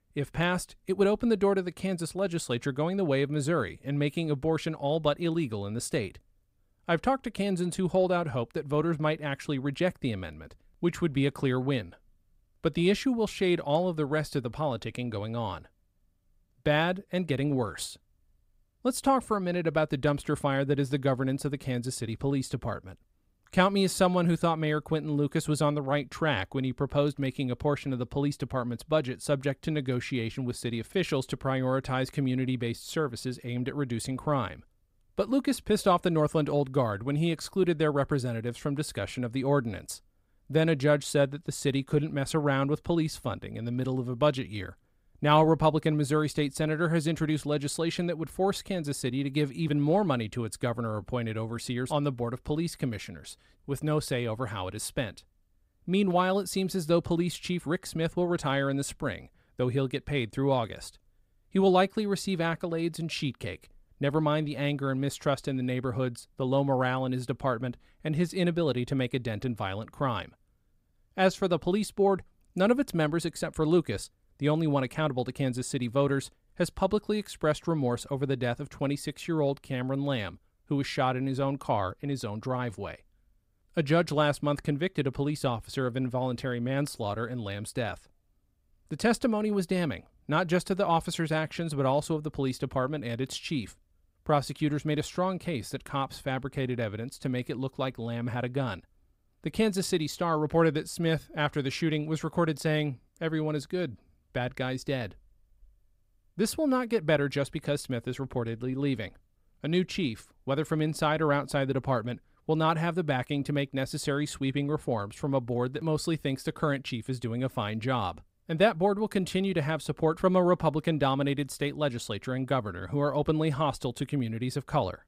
If passed, it would open the door to the Kansas legislature going the way of Missouri and making abortion all but illegal in the state. I've talked to Kansans who hold out hope that voters might actually reject the amendment, which would be a clear win. But the issue will shade all of the rest of the politicking going on. Bad and Getting Worse Let's talk for a minute about the dumpster fire that is the governance of the Kansas City Police Department. Count me as someone who thought Mayor Quentin Lucas was on the right track when he proposed making a portion of the police department's budget subject to negotiation with city officials to prioritize community-based services aimed at reducing crime. But Lucas pissed off the Northland old guard when he excluded their representatives from discussion of the ordinance. Then a judge said that the city couldn't mess around with police funding in the middle of a budget year now a republican missouri state senator has introduced legislation that would force kansas city to give even more money to its governor appointed overseers on the board of police commissioners with no say over how it is spent. meanwhile it seems as though police chief rick smith will retire in the spring though he'll get paid through august he will likely receive accolades and sheet cake never mind the anger and mistrust in the neighborhoods the low morale in his department and his inability to make a dent in violent crime as for the police board none of its members except for lucas. The only one accountable to Kansas City voters has publicly expressed remorse over the death of 26-year-old Cameron Lamb, who was shot in his own car in his own driveway. A judge last month convicted a police officer of involuntary manslaughter in Lamb's death. The testimony was damning, not just to the officer's actions but also of the police department and its chief. Prosecutors made a strong case that cops fabricated evidence to make it look like Lamb had a gun. The Kansas City Star reported that Smith, after the shooting, was recorded saying, "Everyone is good." Bad guys dead. This will not get better just because Smith is reportedly leaving. A new chief, whether from inside or outside the department, will not have the backing to make necessary sweeping reforms from a board that mostly thinks the current chief is doing a fine job. And that board will continue to have support from a Republican dominated state legislature and governor who are openly hostile to communities of color.